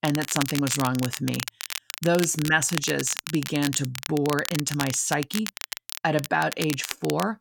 and that something was wrong with me. Those messages began to bore into my psyche at about age four.